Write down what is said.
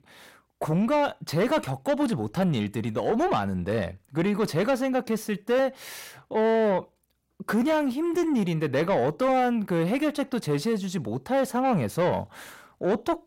공간 제가 겪어보지 못한 일들이 너무 많은데 그리고 제가 생각했을 때어 그냥 힘든 일인데 내가 어떠한 그 해결책도 제시해주지 못할 상황에서